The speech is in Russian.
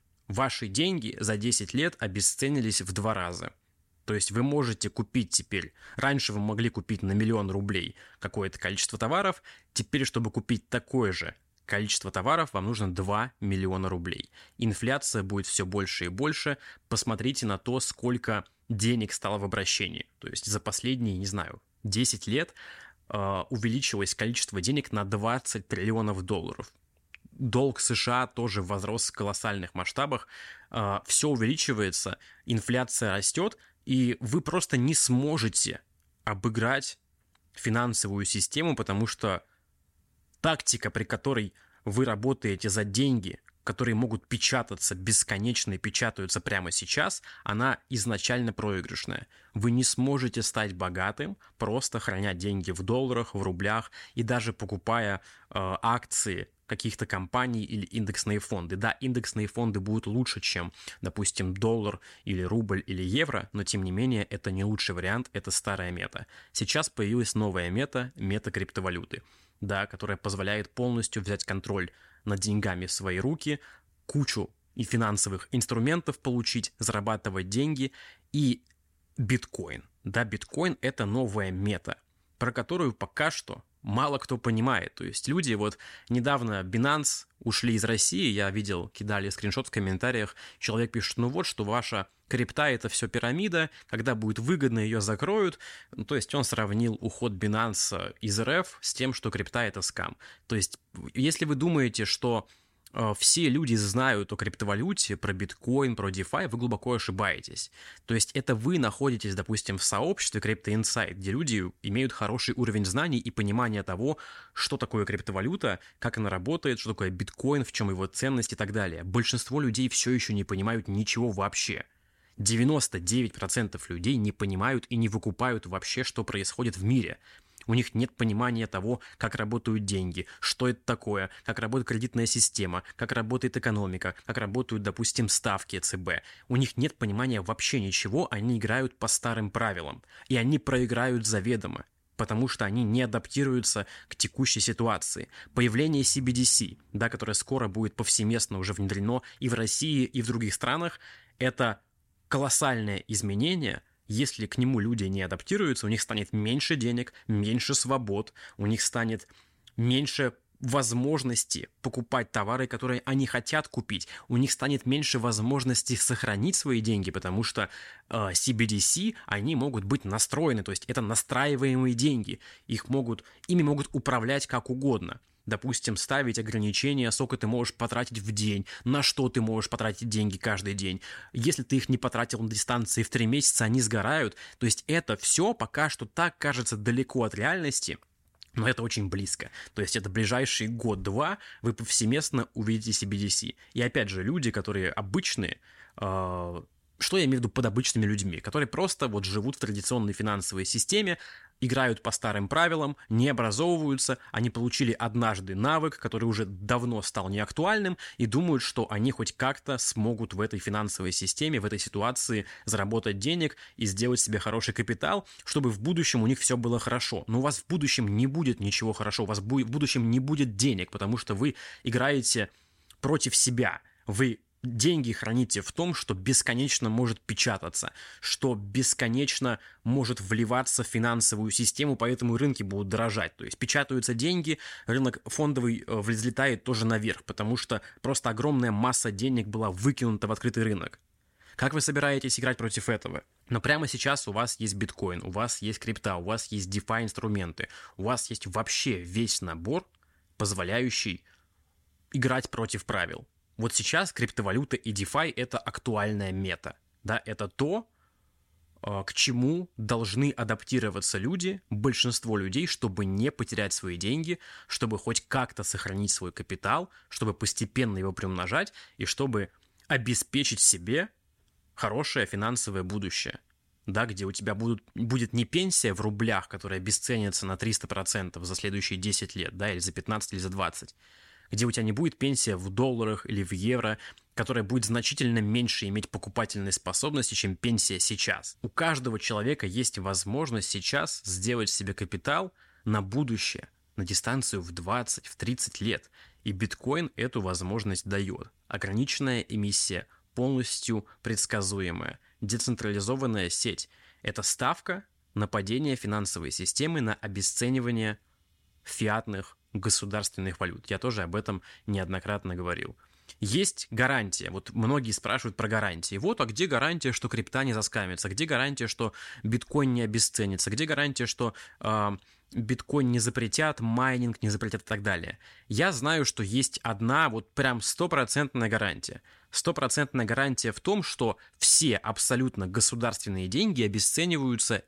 Ваши деньги за 10 лет обесценились в два раза. То есть вы можете купить теперь. Раньше вы могли купить на миллион рублей какое-то количество товаров. Теперь, чтобы купить такое же количество товаров, вам нужно 2 миллиона рублей. Инфляция будет все больше и больше. Посмотрите на то, сколько денег стало в обращении. То есть за последние, не знаю, 10 лет увеличилось количество денег на 20 триллионов долларов долг сша тоже возрос в колоссальных масштабах все увеличивается инфляция растет и вы просто не сможете обыграть финансовую систему потому что тактика при которой вы работаете за деньги которые могут печататься бесконечно и печатаются прямо сейчас, она изначально проигрышная. Вы не сможете стать богатым, просто храня деньги в долларах, в рублях и даже покупая э, акции каких-то компаний или индексные фонды. Да, индексные фонды будут лучше, чем, допустим, доллар или рубль или евро, но тем не менее это не лучший вариант, это старая мета. Сейчас появилась новая мета, мета криптовалюты, да, которая позволяет полностью взять контроль над деньгами в свои руки, кучу и финансовых инструментов получить, зарабатывать деньги и биткоин. Да, биткоин это новая мета, про которую пока что... Мало кто понимает. То есть люди вот недавно Binance ушли из России. Я видел, кидали скриншот в комментариях. Человек пишет: Ну вот, что ваша крипта это все пирамида. Когда будет выгодно, ее закроют. Ну, то есть он сравнил уход Binance из РФ с тем, что крипта это скам. То есть, если вы думаете, что все люди знают о криптовалюте, про биткоин, про DeFi, вы глубоко ошибаетесь. То есть это вы находитесь, допустим, в сообществе криптоинсайт, где люди имеют хороший уровень знаний и понимания того, что такое криптовалюта, как она работает, что такое биткоин, в чем его ценность и так далее. Большинство людей все еще не понимают ничего вообще. 99% людей не понимают и не выкупают вообще, что происходит в мире. У них нет понимания того, как работают деньги, что это такое, как работает кредитная система, как работает экономика, как работают, допустим, ставки ЦБ. У них нет понимания вообще ничего, они играют по старым правилам, и они проиграют заведомо, потому что они не адаптируются к текущей ситуации. Появление CBDC, да, которое скоро будет повсеместно уже внедрено и в России, и в других странах это колоссальное изменение. Если к нему люди не адаптируются, у них станет меньше денег, меньше свобод, у них станет меньше возможности покупать товары, которые они хотят купить, у них станет меньше возможности сохранить свои деньги, потому что CBDC, они могут быть настроены, то есть это настраиваемые деньги, Их могут, ими могут управлять как угодно допустим, ставить ограничения, сколько ты можешь потратить в день, на что ты можешь потратить деньги каждый день. Если ты их не потратил на дистанции в три месяца, они сгорают. То есть это все пока что так кажется далеко от реальности, но это очень близко. То есть это ближайший год-два вы повсеместно увидите CBDC. И опять же, люди, которые обычные, э- что я имею в виду под обычными людьми, которые просто вот живут в традиционной финансовой системе, играют по старым правилам, не образовываются, они получили однажды навык, который уже давно стал неактуальным, и думают, что они хоть как-то смогут в этой финансовой системе, в этой ситуации заработать денег и сделать себе хороший капитал, чтобы в будущем у них все было хорошо. Но у вас в будущем не будет ничего хорошо, у вас в будущем не будет денег, потому что вы играете против себя, вы Деньги храните в том, что бесконечно может печататься, что бесконечно может вливаться в финансовую систему, поэтому рынки будут дорожать. То есть печатаются деньги, рынок фондовый взлетает тоже наверх, потому что просто огромная масса денег была выкинута в открытый рынок. Как вы собираетесь играть против этого? Но прямо сейчас у вас есть биткоин, у вас есть крипта, у вас есть DeFi инструменты, у вас есть вообще весь набор, позволяющий играть против правил. Вот сейчас криптовалюта и DeFi — это актуальная мета. Да, это то, к чему должны адаптироваться люди, большинство людей, чтобы не потерять свои деньги, чтобы хоть как-то сохранить свой капитал, чтобы постепенно его приумножать и чтобы обеспечить себе хорошее финансовое будущее, да, где у тебя будут, будет не пенсия в рублях, которая обесценится на 300% за следующие 10 лет, да, или за 15, или за 20, где у тебя не будет пенсия в долларах или в евро, которая будет значительно меньше иметь покупательной способности, чем пенсия сейчас. У каждого человека есть возможность сейчас сделать себе капитал на будущее, на дистанцию в 20-30 в лет. И биткоин эту возможность дает. Ограниченная эмиссия, полностью предсказуемая. Децентрализованная сеть это ставка на падение финансовой системы на обесценивание фиатных государственных валют. Я тоже об этом неоднократно говорил. Есть гарантия. Вот многие спрашивают про гарантии. Вот, а где гарантия, что крипта не заскамится? Где гарантия, что биткоин не обесценится? Где гарантия, что э, биткоин не запретят, майнинг не запретят и так далее? Я знаю, что есть одна вот прям стопроцентная гарантия. Стопроцентная гарантия в том, что все абсолютно государственные деньги обесцениваются